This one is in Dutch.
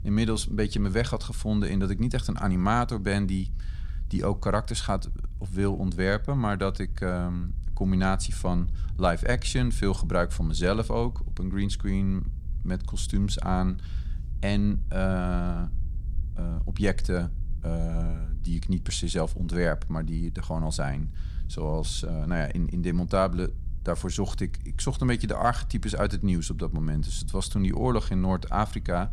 inmiddels een beetje mijn weg had gevonden in dat ik niet echt een animator ben die, die ook karakters gaat of wil ontwerpen. Maar dat ik um, een combinatie van live action, veel gebruik van mezelf ook op een greenscreen met Kostuums aan en uh, uh, objecten uh, die ik niet per se zelf ontwerp, maar die er gewoon al zijn, zoals uh, nou ja, in, in Demontable daarvoor zocht ik. Ik zocht een beetje de archetypes uit het nieuws op dat moment, dus het was toen die oorlog in Noord-Afrika,